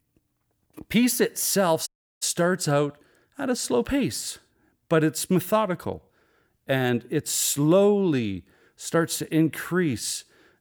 piece itself starts out at a slow pace, but it's methodical and it slowly starts to increase.